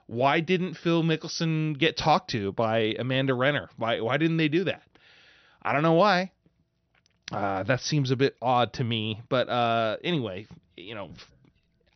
why didn't Phil Mickelson get talked to by Amanda Renner? Why why didn't they do that? I don't know why. Uh, that seems a bit odd to me. But uh, anyway, you know.